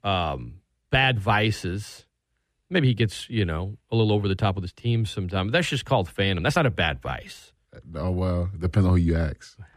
um, bad vices. Maybe he gets you know a little over the top with his team sometimes. That's just called phantom. That's not a bad vice. Oh well, depends on who you ask.